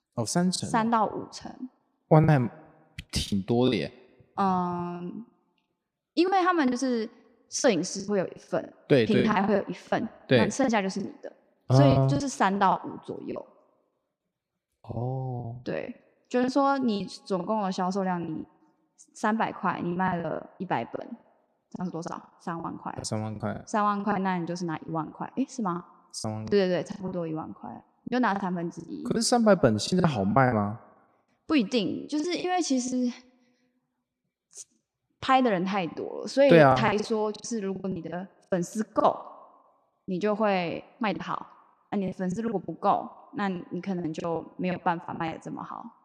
。哦，三成，三到五成。哇，那还挺多的耶。嗯、呃，因为他们就是摄影师会有一份，对，平台会有一份，对，剩下就是你的，所以就是三到五左右。哦，对，就是说你总共的销售量，你三百块，你卖了一百本。这样是多少？三万块。三万块。三万块，那你就是拿一万块，哎、欸，是吗？三万塊。对对对，差不多一万块，你就拿三分之一。可是三百本现在好卖吗？不一定，就是因为其实拍的人太多了，所以才说就是如果你的粉丝够，你就会卖得好。啊，你的粉丝如果不够，那你可能就没有办法卖得这么好